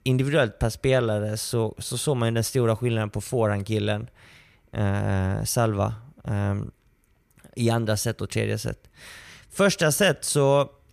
individuellt per spelare, så såg så man den stora skillnaden på forehandkillen eh, Salva, eh, i andra set och tredje set. Första set så,